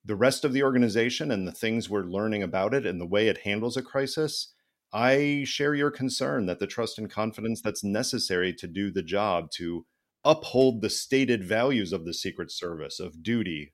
the rest of the organization and the things we're learning about it and the way it handles a crisis i share your concern that the trust and confidence that's necessary to do the job to uphold the stated values of the secret service of duty